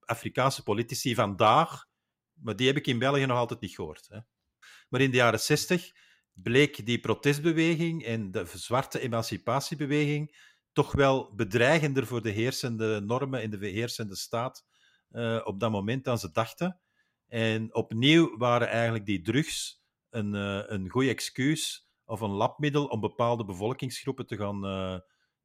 Afrikaanse politici vandaag, maar die heb ik in België nog altijd niet gehoord. Hè. Maar in de jaren zestig bleek die protestbeweging en de zwarte emancipatiebeweging toch wel bedreigender voor de heersende normen in de heersende staat uh, op dat moment dan ze dachten. En opnieuw waren eigenlijk die drugs. Een, een goed excuus of een labmiddel om bepaalde bevolkingsgroepen te gaan,